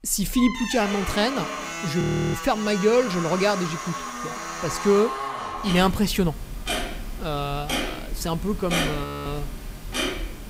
si Philippe Lucas m'entraîne, je ferme ma gueule, je le regarde et j'écoute, tu vois, parce que il est impressionnant. Euh, c'est un peu comme... Euh,